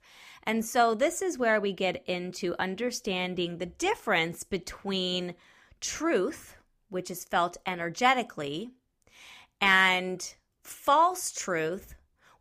And so, this is where we get into understanding the difference between truth, which is felt energetically, and false truth,